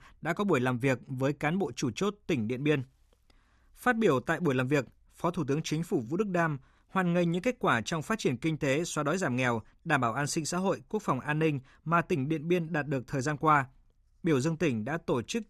đã có buổi làm việc với cán bộ chủ chốt tỉnh Điện Biên. Phát biểu tại buổi làm việc, Phó Thủ tướng Chính phủ Vũ Đức Đam hoan nghênh những kết quả trong phát triển kinh tế, xóa đói giảm nghèo, đảm bảo an sinh xã hội, quốc phòng an ninh mà tỉnh Điện Biên đạt được thời gian qua. Biểu dương tỉnh đã tổ chức